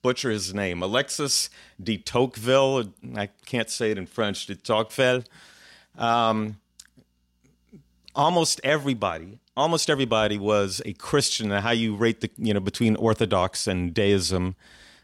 butcher his name, Alexis de Tocqueville. I can't say it in French, de Tocqueville. Um, Almost everybody, almost everybody was a Christian. And how you rate the, you know, between Orthodox and Deism,